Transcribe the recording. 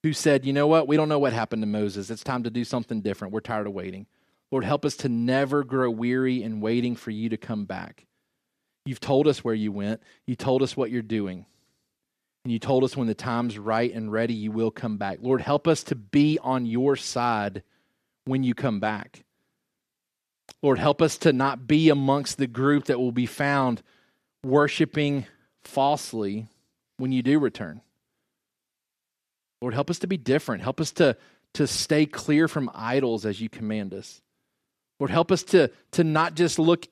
who said, you know what? We don't know what happened to Moses. It's time to do something different. We're tired of waiting. Lord, help us to never grow weary in waiting for you to come back. You've told us where you went, you told us what you're doing. And you told us when the time's right and ready, you will come back. Lord, help us to be on your side when you come back. Lord, help us to not be amongst the group that will be found worshiping falsely when you do return. Lord, help us to be different. Help us to, to stay clear from idols as you command us. Lord, help us to, to not just look